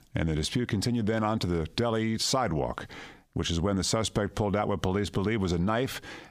and the dispute continued then onto the deli sidewalk, which is when the suspect pulled out what police believe was a knife